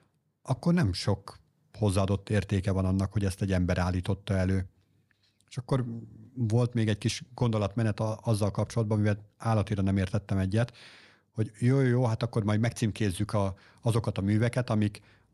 akkor nem sok hozzáadott értéke van annak, hogy ezt egy ember állította elő. És akkor volt még egy kis gondolatmenet a, azzal kapcsolatban, mivel állatira nem értettem egyet, hogy jó, jó, jó hát akkor majd megcímkézzük a, azokat a műveket, amik,